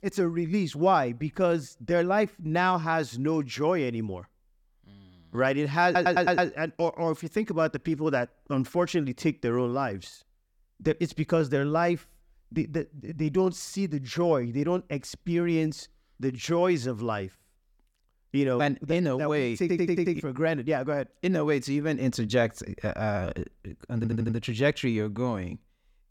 It's a release. Why? Because their life now has no joy anymore, mm. right? It has, and or, or if you think about the people that unfortunately take their own lives, that it's because their life they, they, they don't see the joy, they don't experience the joys of life, you know, and in a that way take it, for granted. Yeah, go ahead. In a way, to even interject uh, on the trajectory you're going.